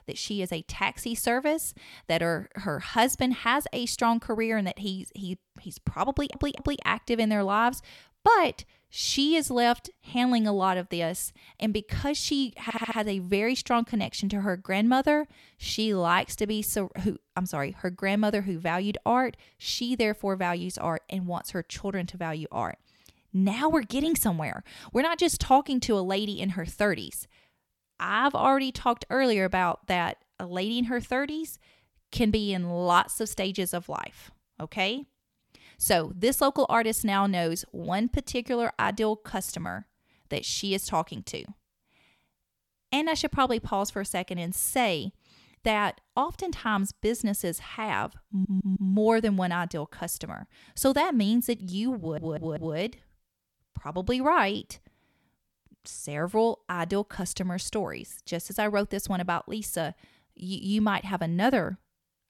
That she is a taxi service. That her her husband has a strong career and that he's he he's probably active in their lives, but. She is left handling a lot of this, and because she has a very strong connection to her grandmother, she likes to be so. Who, I'm sorry, her grandmother who valued art, she therefore values art and wants her children to value art. Now we're getting somewhere. We're not just talking to a lady in her 30s. I've already talked earlier about that a lady in her 30s can be in lots of stages of life, okay? So, this local artist now knows one particular ideal customer that she is talking to. And I should probably pause for a second and say that oftentimes businesses have more than one ideal customer. So, that means that you would probably write several ideal customer stories. Just as I wrote this one about Lisa, you, you might have another